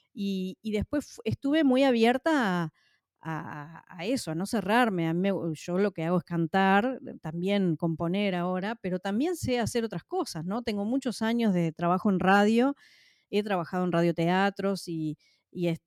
Y, y después estuve muy abierta a... A, a eso, a no cerrarme. A mí, yo lo que hago es cantar, también componer ahora, pero también sé hacer otras cosas, ¿no? Tengo muchos años de trabajo en radio, he trabajado en radioteatros y, y,